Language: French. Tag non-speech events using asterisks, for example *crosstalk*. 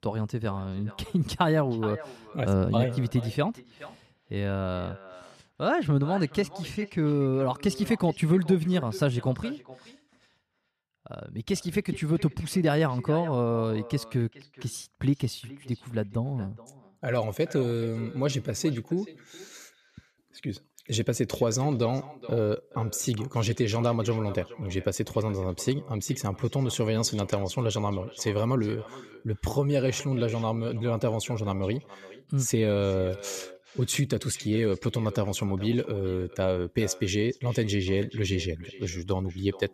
t'orienter vers une, *laughs* une carrière ou euh, ouais, c'est euh, une activité différente. Et euh... ouais, je me demande, et qu'est-ce qui fait que... Alors, qu'est-ce qui fait quand tu veux le devenir Ça, j'ai compris. Euh, mais qu'est-ce qui fait que tu veux te pousser derrière encore euh, Et qu'est-ce, que... qu'est-ce qui te plaît Qu'est-ce que tu découvres là-dedans alors en fait, euh, moi j'ai passé du coup, excuse, j'ai passé trois ans dans euh, un psig quand j'étais gendarme adjoint volontaire. Donc j'ai passé trois ans dans un psig. Un psig c'est un peloton de surveillance et d'intervention de la gendarmerie. C'est vraiment le, le premier échelon de la gendarmerie, de l'intervention de gendarmerie. Mmh. C'est euh, au-dessus, tu as tout ce qui est euh, peloton d'intervention mobile, euh, tu as euh, PSPG, l'antenne GGN, le GGN. Je dois en oublier